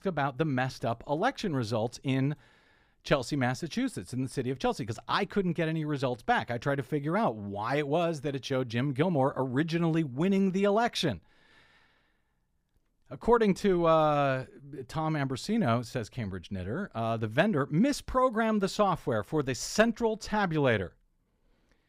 about the messed up election results in Chelsea, Massachusetts, in the city of Chelsea, because I couldn't get any results back. I tried to figure out why it was that it showed Jim Gilmore originally winning the election. According to uh, Tom Ambrosino, says Cambridge Knitter, uh, the vendor misprogrammed the software for the central tabulator.